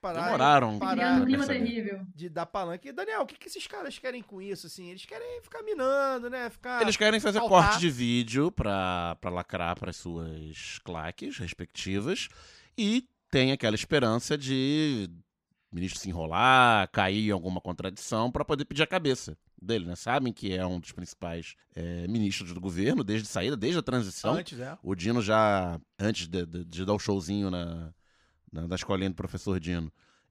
Pararam parar, de, parar, né, de dar palanque. E, Daniel, o que, que esses caras querem com isso? Assim? Eles querem ficar minando, né? Ficar, Eles querem fazer faltar. corte de vídeo pra, pra lacrar para suas claques respectivas. E tem aquela esperança de ministro se enrolar, cair em alguma contradição pra poder pedir a cabeça dele, né? Sabem que é um dos principais é, ministros do governo, desde a saída, desde a transição. Antes, é. O Dino já. Antes de, de, de dar o um showzinho na. Da escolinha do professor Dino,